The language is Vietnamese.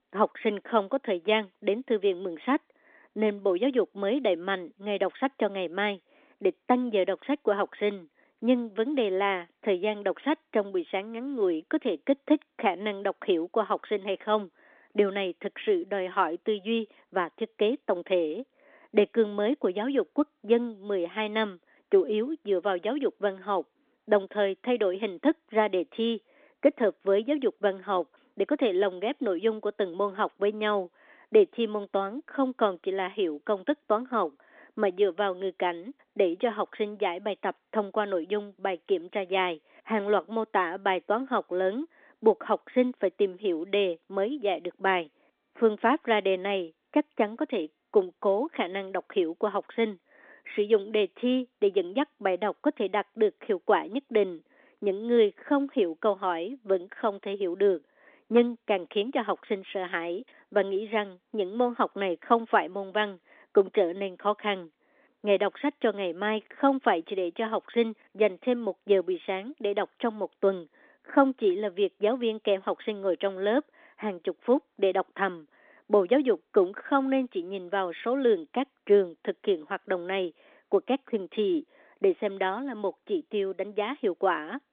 học sinh không có thời gian đến thư viện mừng sách nên Bộ Giáo dục mới đẩy mạnh ngày đọc sách cho ngày mai để tăng giờ đọc sách của học sinh. Nhưng vấn đề là thời gian đọc sách trong buổi sáng ngắn ngủi có thể kích thích khả năng đọc hiểu của học sinh hay không. Điều này thực sự đòi hỏi tư duy và thiết kế tổng thể. Đề cương mới của giáo dục quốc dân 12 năm chủ yếu dựa vào giáo dục văn học, đồng thời thay đổi hình thức ra đề thi, kết hợp với giáo dục văn học để có thể lồng ghép nội dung của từng môn học với nhau. Đề thi môn toán không còn chỉ là hiểu công thức toán học Mà dựa vào ngư cảnh để cho học sinh giải bài tập thông qua nội dung bài kiểm tra dài Hàng loạt mô tả bài toán học lớn buộc học sinh phải tìm hiểu đề mới giải được bài Phương pháp ra đề này chắc chắn có thể củng cố khả năng đọc hiểu của học sinh Sử dụng đề thi để dẫn dắt bài đọc có thể đạt được hiệu quả nhất định Những người không hiểu câu hỏi vẫn không thể hiểu được nhưng càng khiến cho học sinh sợ hãi và nghĩ rằng những môn học này không phải môn văn cũng trở nên khó khăn. ngày đọc sách cho ngày mai không phải chỉ để cho học sinh dành thêm một giờ buổi sáng để đọc trong một tuần, không chỉ là việc giáo viên kèm học sinh ngồi trong lớp hàng chục phút để đọc thầm. bộ giáo dục cũng không nên chỉ nhìn vào số lượng các trường thực hiện hoạt động này của các khuyên thị để xem đó là một chỉ tiêu đánh giá hiệu quả.